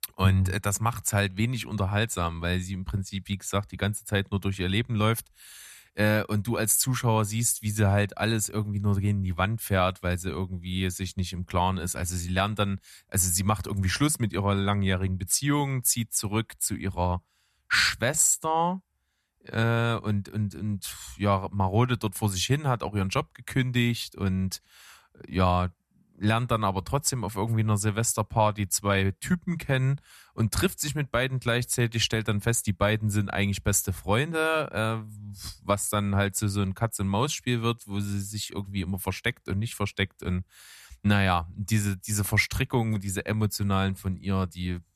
Und das macht es halt wenig unterhaltsam, weil sie im Prinzip, wie gesagt, die ganze Zeit nur durch ihr Leben läuft. Äh, und du als Zuschauer siehst, wie sie halt alles irgendwie nur gegen die Wand fährt, weil sie irgendwie sich nicht im Klaren ist. Also sie lernt dann, also sie macht irgendwie Schluss mit ihrer langjährigen Beziehung, zieht zurück zu ihrer Schwester. Äh, und, und, und ja, Marode dort vor sich hin hat auch ihren Job gekündigt und ja, lernt dann aber trotzdem auf irgendwie einer Silvesterparty zwei Typen kennen. Und trifft sich mit beiden gleichzeitig, stellt dann fest, die beiden sind eigentlich beste Freunde, äh, was dann halt so, so ein Katz- und Maus-Spiel wird, wo sie sich irgendwie immer versteckt und nicht versteckt. Und naja, diese, diese Verstrickungen, diese emotionalen von ihr, die